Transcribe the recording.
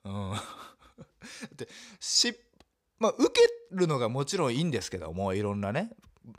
だって、受けるのがもちろんいいんですけども、いろんなね。